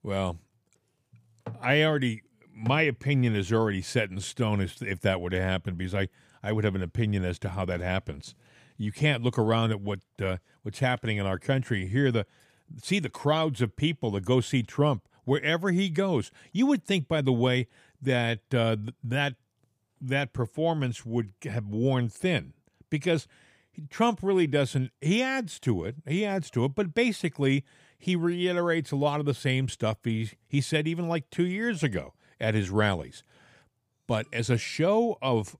well i already my opinion is already set in stone as, if that were to happen because I, I would have an opinion as to how that happens you can't look around at what uh, what's happening in our country you hear the see the crowds of people that go see trump wherever he goes you would think by the way that uh, th- that that performance would have worn thin because trump really doesn't he adds to it he adds to it but basically he reiterates a lot of the same stuff he, he said even like two years ago at his rallies but as a show of